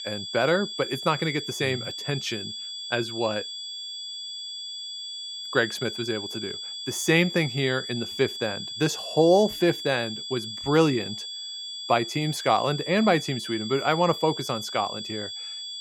and better, but it's not going to get the same attention as what greg smith was able to do the same thing here in the fifth end this whole fifth end was brilliant by team scotland and by team sweden but i want to focus on scotland here